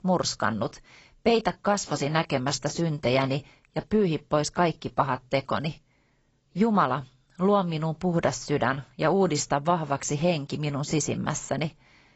murskannut. Peitä kasvosi näkemästä syntejäni ja pyyhi pois kaikki pahat tekoni. Jumala, luo minun puhdas sydän ja uudista vahvaksi henki minun sisimmässäni.